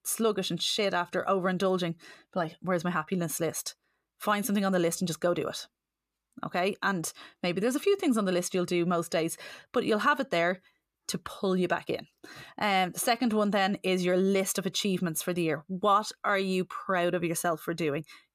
sluggish and shit after overindulging, be like, where's my happiness list? Find something on the list and just go do it. okay? And maybe there's a few things on the list you'll do most days, but you'll have it there to pull you back in. And um, second one then is your list of achievements for the year. What are you proud of yourself for doing?